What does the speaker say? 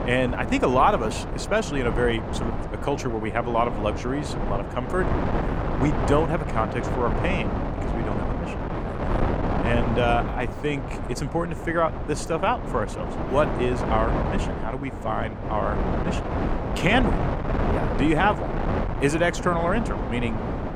And I think a lot of us, especially in a very sort of a culture where we have a lot of luxuries and a lot of comfort, yeah. we don't have a context for our pain because we don't have a mission. Mm-hmm. And uh, I think it's important to figure out this stuff out for ourselves. Yeah. What is our mission? How do we find our mission? Can we? Yeah. Do you have one? Is it external or internal? Meaning,